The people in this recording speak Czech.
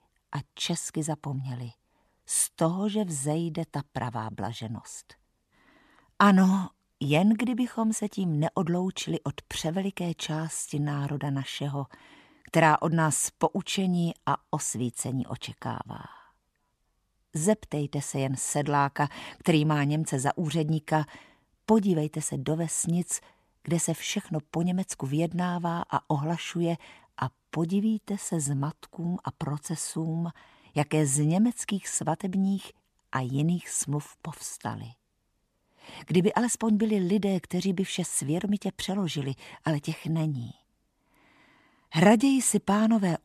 a česky zapomněli. Z toho, že vzejde ta pravá blaženost. Ano, jen kdybychom se tím neodloučili od převeliké části národa našeho, která od nás poučení a osvícení očekává. Zeptejte se jen sedláka, který má Němce za úředníka, podívejte se do vesnic, kde se všechno po německu vyjednává a ohlašuje, a podívíte se s matkům a procesům, jaké z německých svatebních a jiných smluv povstaly. Kdyby alespoň byli lidé, kteří by vše svědomitě přeložili, ale těch není. Raději si pánové